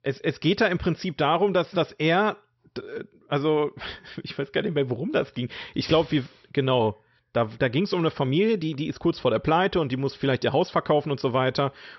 es, es geht da im Prinzip darum dass dass er also, ich weiß gar nicht mehr, worum das ging. Ich glaube, wir genau, da, da ging es um eine Familie, die, die ist kurz vor der Pleite und die muss vielleicht ihr Haus verkaufen und so weiter.